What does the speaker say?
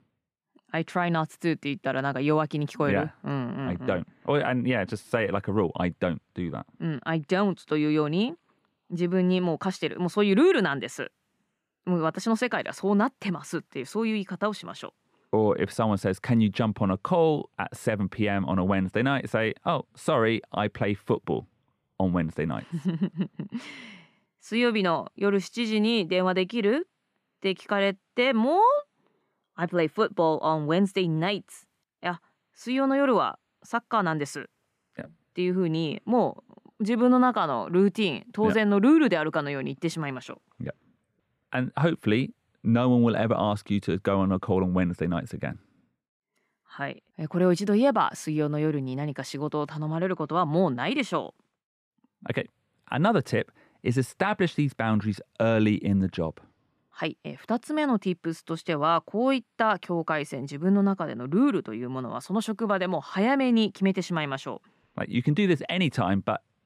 I try not to っって言ったらなんか弱気に聞こえる I do n t Or, And yeah, j u s t s a y it like a rule. I don't do that.、うん、I d Or n t といいいいいうよううううううううううう。よにに自分にもももしししてててる。もうそそそルルーななんでです。す私の世界ではそうなってますっままうう言い方をしましょ o if someone says, Can you jump on a call at 7 pm on a Wednesday night? say, Oh, sorry, I play football on Wednesday nights. 水曜日の夜7時に電話できるってて聞かれても、I nights play football on Wednesday on 水曜の夜 again. はい。これを一度言えば、水曜の夜に何か仕事を頼まれることはもうないでしょう。Okay。Another tip is establish these boundaries early in the job. 2、はい、つ目のティップスとしては、こういった境界線、自分の中でのルールというものは、その職場でも早めに決めてしまいましょう。You can do this anytime, but